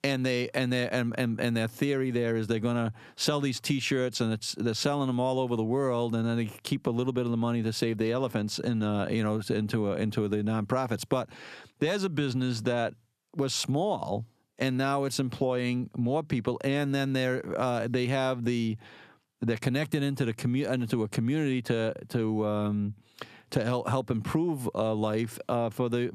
and they and they and, and and their theory there is they're going to sell these T-shirts and it's they're selling them all over the world and then they keep a little bit of the money to save the elephants in uh, you know into a, into the nonprofits. But there's a business that was small and now it's employing more people, and then they're uh, they have the they're connected into the commu- into a community to to. Um, to help help improve uh, life uh, for